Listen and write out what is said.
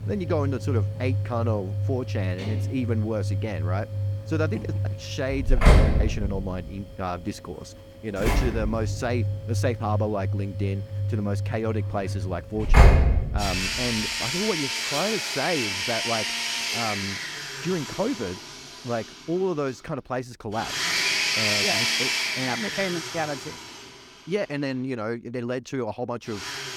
Then you go into sort of eight kind of 4chan and it's even worse again, right? So I think it's like shades of degradation in online uh, discourse, you know, to the most safe, the safe harbor like LinkedIn, to the most chaotic places like 4chan. Um, and I think what you're trying to say is that like, um, during COVID, like all of those kind of places collapsed, uh, yeah. And, um, it became a reality. yeah. And then, you know, they led to a whole bunch of,